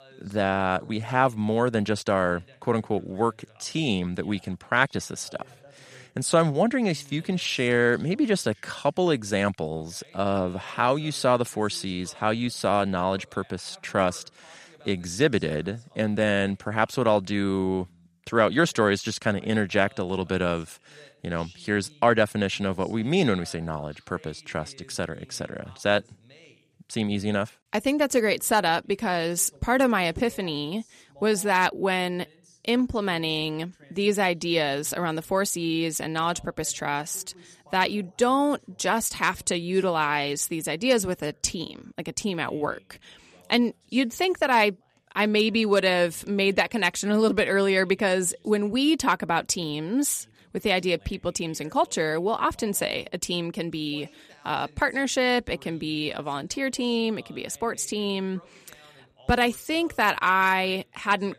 that we have more than just our quote unquote work team that we can practice this stuff and so, I'm wondering if you can share maybe just a couple examples of how you saw the four C's, how you saw knowledge, purpose, trust exhibited. And then, perhaps, what I'll do throughout your story is just kind of interject a little bit of, you know, here's our definition of what we mean when we say knowledge, purpose, trust, et cetera, et cetera. Does that seem easy enough? I think that's a great setup because part of my epiphany was that when implementing these ideas around the four Cs and knowledge purpose trust that you don't just have to utilize these ideas with a team like a team at work and you'd think that I I maybe would have made that connection a little bit earlier because when we talk about teams with the idea of people teams and culture we'll often say a team can be a partnership it can be a volunteer team it can be a sports team but I think that I hadn't